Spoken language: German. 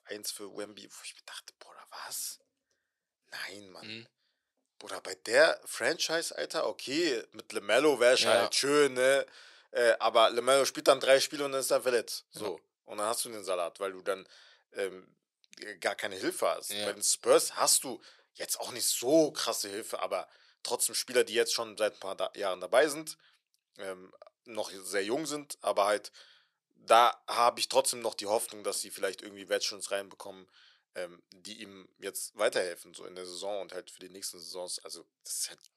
eins für Wemby. Wo ich mir dachte, boah, was? Nein, Mann. Hm. Oder bei der Franchise alter, okay, mit Lemelo wäre es ja, halt ja. schön, ne? Äh, aber Lemelo spielt dann drei Spiele und dann ist er verletzt, so. Ja. Und dann hast du den Salat, weil du dann ähm, gar keine Hilfe hast. Ja. Bei den Spurs hast du jetzt auch nicht so krasse Hilfe, aber trotzdem Spieler, die jetzt schon seit ein paar da- Jahren dabei sind, ähm, noch sehr jung sind, aber halt da habe ich trotzdem noch die Hoffnung, dass sie vielleicht irgendwie Wertschöns reinbekommen die ihm jetzt weiterhelfen so in der Saison und halt für die nächsten Saisons also das, ist halt